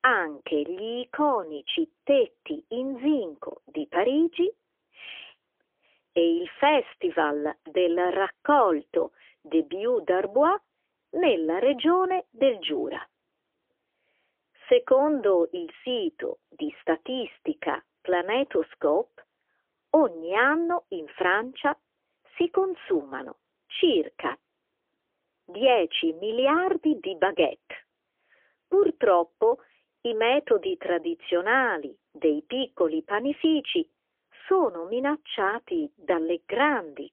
anche gli iconici tetti in zinco di Parigi e il festival del raccolto de Bioux d'Arbois nella regione del Giura. Secondo il sito di statistica Planetoscope, ogni anno in Francia si consumano circa 10 miliardi di baguette. Purtroppo, i metodi tradizionali dei piccoli panifici sono minacciati dalle grandi